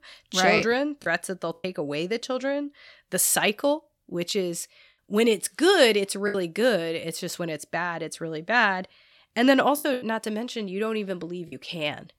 Children, right. threats that they'll take away the children, the cycle, which is when it's good, it's really good. It's just when it's bad, it's really bad. And then also not to mention, you don't even believe you can